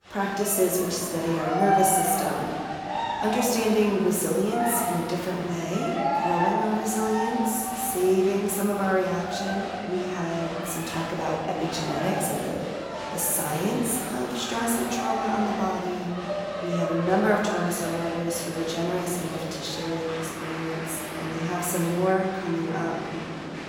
practices which steady our nervous system Understanding resilience in a different way, growing our resilience, saving some of our reaction. We had some talk about epigenetics and the, the science of stress and trauma on the body. We had a number of trauma survivors who were generous enough to share their experience. And we have some more coming up